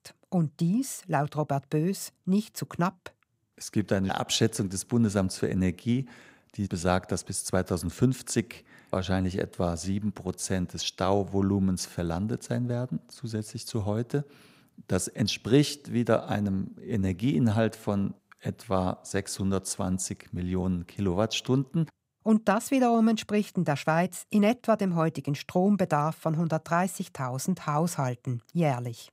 Und dies laut Robert Böss nicht zu knapp. Es gibt eine Abschätzung des Bundesamts für Energie, die besagt, dass bis 2050 wahrscheinlich etwa 7% des Stauvolumens verlandet sein werden, zusätzlich zu heute. Das entspricht wieder einem Energieinhalt von etwa 620 Millionen Kilowattstunden. Und das wiederum entspricht in der Schweiz in etwa dem heutigen Strombedarf von 130.000 Haushalten jährlich.